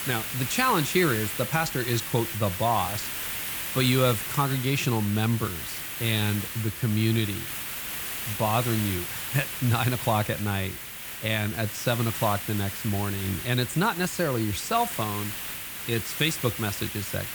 Now, the challenge here is the pastor is, quote, the boss, but you have congregational members and the community bothering you at nine o'clock at night and at seven o'clock the next morning. And it's not necessarily your cell phone, it's Facebook messages that